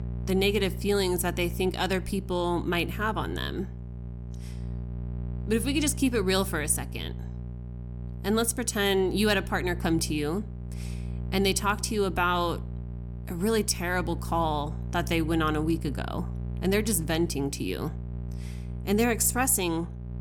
the negative feelings that they think other people might have on them but if we could just keep it real for a second and let's pretend you had a partner come to you and they talk to you about a really terrible call that they went on a week ago and they're just venting to you, and they're expressing